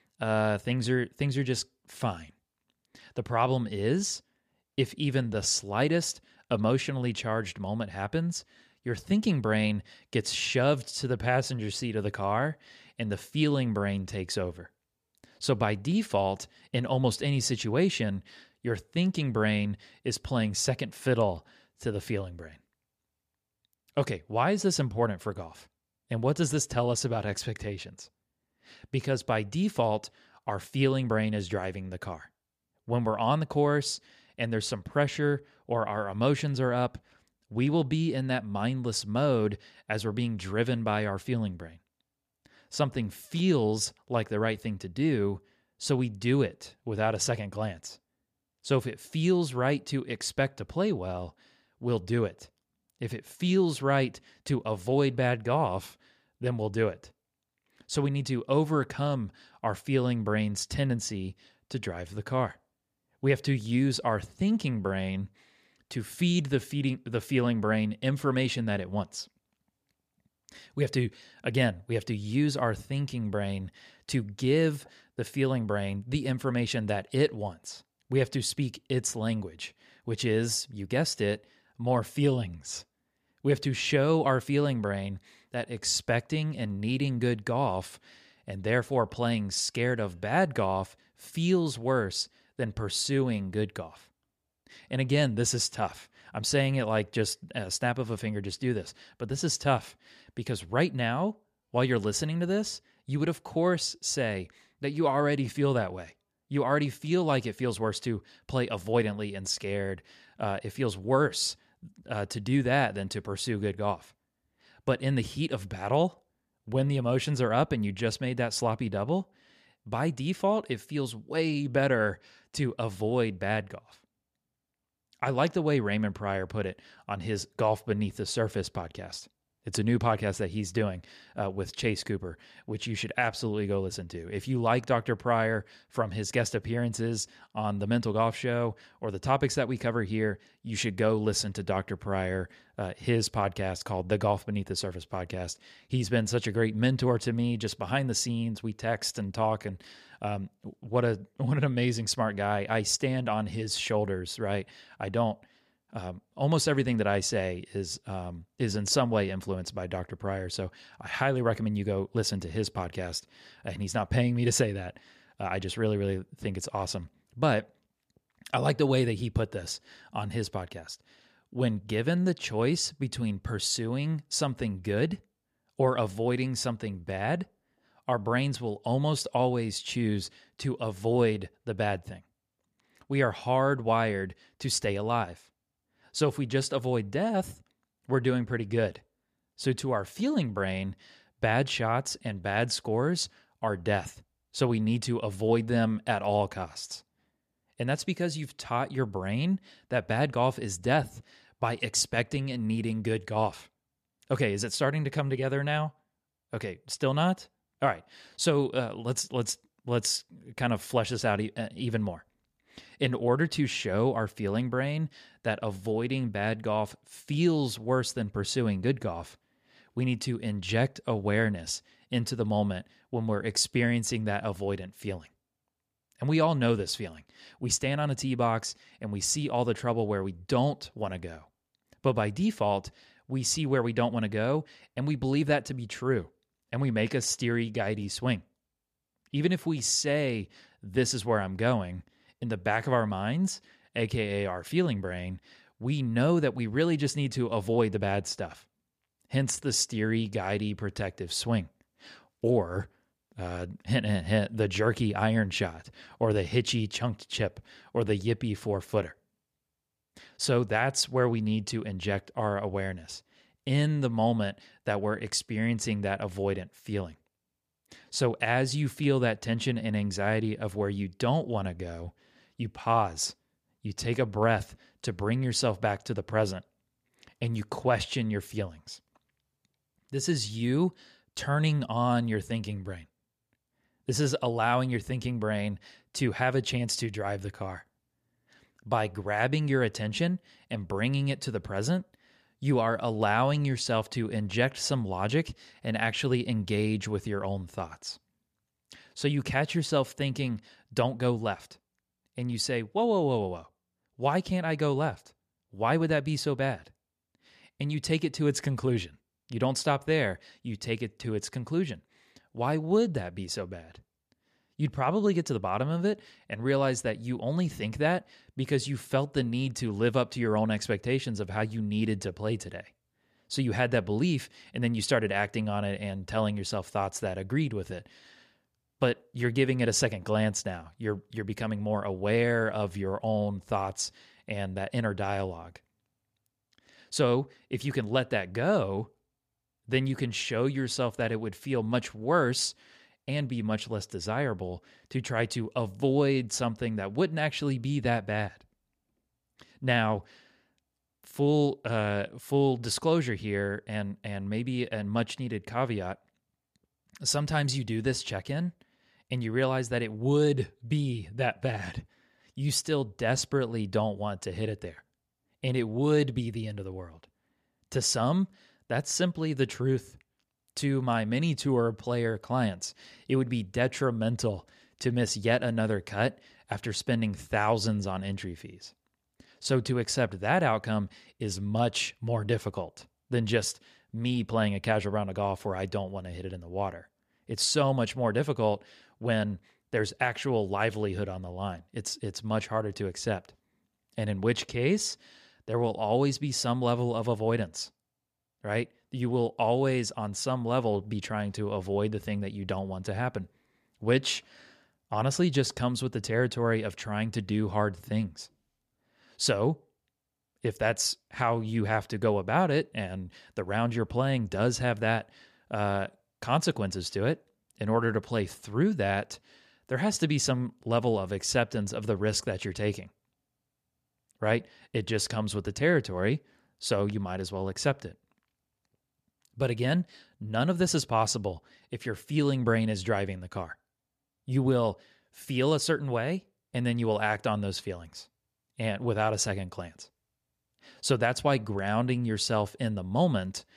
things are things are just fine the problem is if even the slightest emotionally charged moment happens, your thinking brain gets shoved to the passenger seat of the car and the feeling brain takes over. So, by default, in almost any situation, your thinking brain is playing second fiddle to the feeling brain. Okay, why is this important for golf? And what does this tell us about expectations? Because by default, our feeling brain is driving the car. When we're on the course, and there's some pressure, or our emotions are up, we will be in that mindless mode as we're being driven by our feeling brain. Something feels like the right thing to do, so we do it without a second glance. So, if it feels right to expect to play well, we'll do it. If it feels right to avoid bad golf, then we'll do it. So, we need to overcome our feeling brain's tendency to drive the car we have to use our thinking brain to feed the feeding the feeling brain information that it wants we have to again we have to use our thinking brain to give the feeling brain the information that it wants we have to speak its language which is you guessed it more feelings we have to show our feeling brain that expecting and needing good golf and therefore playing scared of bad golf feels worse than pursuing good golf. And again, this is tough. I'm saying it like just a snap of a finger, just do this. But this is tough because right now, while you're listening to this, you would of course say that you already feel that way. You already feel like it feels worse to play avoidantly and scared. Uh, it feels worse uh, to do that than to pursue good golf. But in the heat of battle, when the emotions are up and you just made that sloppy double, by default, it feels way better to avoid bad golf. I like the way Raymond Pryor put it on his Golf Beneath the Surface podcast it's a new podcast that he's doing uh, with chase cooper which you should absolutely go listen to if you like dr pryor from his guest appearances on the mental golf show or the topics that we cover here you should go listen to dr pryor uh, his podcast called the golf beneath the surface podcast he's been such a great mentor to me just behind the scenes we text and talk and um, what, a, what an amazing smart guy i stand on his shoulders right i don't um, almost everything that I say is, um, is in some way influenced by Dr. Pryor. So I highly recommend you go listen to his podcast. And he's not paying me to say that. Uh, I just really, really think it's awesome. But I like the way that he put this on his podcast. When given the choice between pursuing something good or avoiding something bad, our brains will almost always choose to avoid the bad thing. We are hardwired to stay alive. So if we just avoid death, we're doing pretty good. So to our feeling brain, bad shots and bad scores are death so we need to avoid them at all costs and that's because you've taught your brain that bad golf is death by expecting and needing good golf. okay is it starting to come together now? okay, still not all right so uh, let's let's let's kind of flesh this out e- even more in order to show our feeling brain that avoiding bad golf feels worse than pursuing good golf we need to inject awareness into the moment when we're experiencing that avoidant feeling and we all know this feeling we stand on a tee box and we see all the trouble where we don't want to go but by default we see where we don't want to go and we believe that to be true and we make a steery-guidey swing even if we say this is where i'm going in the back of our minds, aka our feeling brain, we know that we really just need to avoid the bad stuff. Hence the steery, guided, protective swing, or uh, hint, hint, hint, the jerky iron shot, or the hitchy chunked chip, or the yippy four footer. So that's where we need to inject our awareness in the moment that we're experiencing that avoidant feeling. So as you feel that tension and anxiety of where you don't want to go. You pause, you take a breath to bring yourself back to the present, and you question your feelings. This is you turning on your thinking brain. This is allowing your thinking brain to have a chance to drive the car. By grabbing your attention and bringing it to the present, you are allowing yourself to inject some logic and actually engage with your own thoughts. So you catch yourself thinking, don't go left. And you say, whoa, whoa, whoa, whoa, whoa, why can't I go left? Why would that be so bad? And you take it to its conclusion. You don't stop there, you take it to its conclusion. Why would that be so bad? You'd probably get to the bottom of it and realize that you only think that because you felt the need to live up to your own expectations of how you needed to play today. So you had that belief, and then you started acting on it and telling yourself thoughts that agreed with it. But you're giving it a second glance now. You're, you're becoming more aware of your own thoughts and that inner dialogue. So, if you can let that go, then you can show yourself that it would feel much worse and be much less desirable to try to avoid something that wouldn't actually be that bad. Now, full uh, full disclosure here and, and maybe a much needed caveat. Sometimes you do this check in. And you realize that it would be that bad, you still desperately don't want to hit it there. And it would be the end of the world. To some, that's simply the truth. To my mini tour player clients, it would be detrimental to miss yet another cut after spending thousands on entry fees. So to accept that outcome is much more difficult than just me playing a casual round of golf where I don't want to hit it in the water. It's so much more difficult when there's actual livelihood on the line. It's it's much harder to accept. And in which case, there will always be some level of avoidance. Right? You will always on some level be trying to avoid the thing that you don't want to happen, which honestly just comes with the territory of trying to do hard things. So if that's how you have to go about it, and the round you're playing does have that uh consequences to it in order to play through that there has to be some level of acceptance of the risk that you're taking right it just comes with the territory so you might as well accept it but again none of this is possible if your feeling brain is driving the car you will feel a certain way and then you will act on those feelings and without a second glance so that's why grounding yourself in the moment